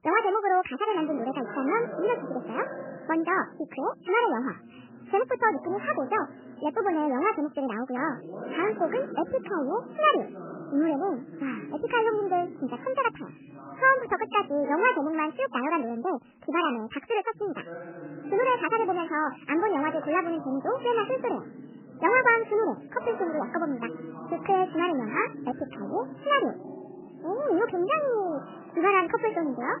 영화 제목으로 가사를 만든 노래가 있다면 믿어주시겠어요? 먼저 듀크의 주말의 명화. 제목부터 느낌이 확 오죠? 랩 부분에 영화 제목들이 나오고요. 다음 곡은 에픽하이의 시나리오. 이 노래는 와 에픽하이 형님들 진짜 천재 같아요. 처음부터 끝까지 영화 제목만 쭉 나열한 노래인데 기바람에 박수를 쳤습니다. 두 노래의 가사를 보면서 안본 영화들 골라보는 재미도 꽤나 쏠쏠해요. 영화광 두 노래 커플 송으로 엮어봅니다. 듀크의 주말의 명화 에픽하이의 시나리오. 오, 이거 굉장히 기발한 커플송인데요.